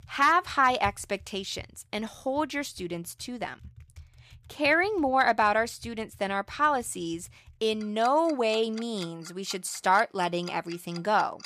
have high expectations and hold your students to them Caring more about our students than our policies in no way means we should start letting everything go.